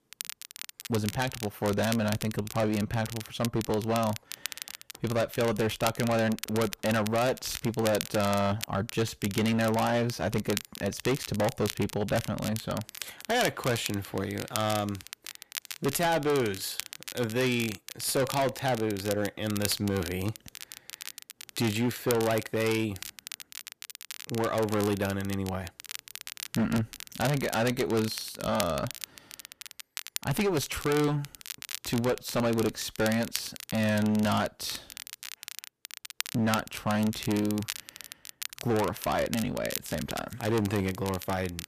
was impactful for them and i think it'll probably be impactful for some people as well people that feel that they're stuck in, weather, in a rut people that uh, are just beginning their lives i think it, it speaks to both those people definitely so i got a question for you um, the taboos the so-called taboos that are in this movie did you feel like they were overly done in any way. Mm-mm. I think. I think it was. Uh, I think it was true to what somebody would experience, and not, not trying to glorify it in any way. At the same time, I didn't think it glorified